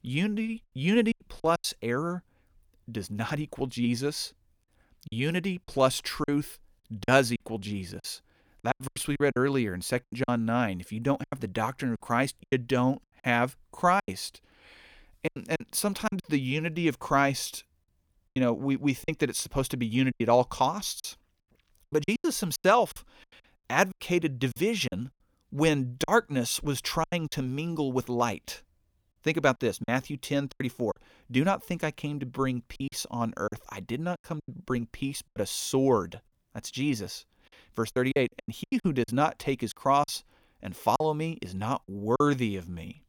unity unity plus error does not equal jesus unity plus truth does equal jesus that verse we read earlier in 2 john nine if you don't have the doctrine of christ you don't have christ and, and sometimes the unity of christ you know we, we think that it's supposed to be unity at all costs but jesus himself advocated division when darkness was trying to mingle with light think about this matthew 10 34 do not think i came to bring peace on earth i did not come to bring peace but a sword that's jesus verse 38 and he who does not take his cross and follow me is not worthy of me